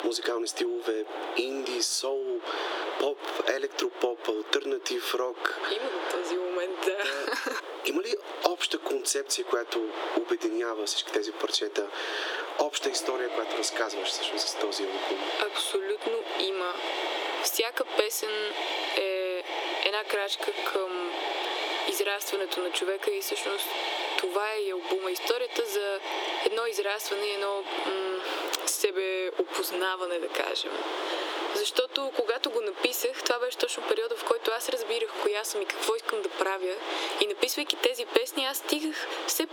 музикални стилове. Инди, соул, Поп, електропоп, альтернатив рок. Има до този момент, да. да. Има ли обща концепция, която обединява всички тези парчета? Обща история, която разказваш всъщност с този албум? Абсолютно има. Всяка песен е една крачка към израстването на човека и всъщност това е и албума. Историята за едно израстване и едно м- себе опознаване, да кажем. Защото когато го написах, това беше точно периода, в който аз разбирах коя съм и какво искам да правя. И написвайки тези песни, аз стигах все